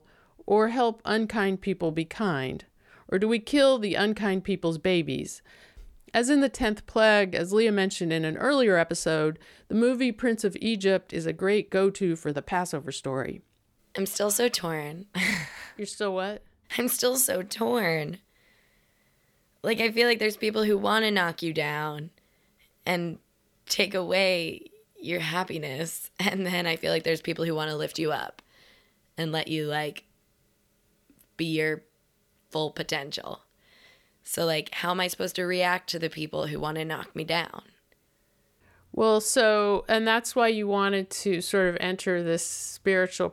or help unkind people be kind or do we kill the unkind people's babies as in the 10th plague, as Leah mentioned in an earlier episode, the movie Prince of Egypt is a great go to for the Passover story. I'm still so torn. You're still what? I'm still so torn. Like, I feel like there's people who want to knock you down and take away your happiness. And then I feel like there's people who want to lift you up and let you, like, be your full potential. So like how am I supposed to react to the people who want to knock me down? Well, so and that's why you wanted to sort of enter this spiritual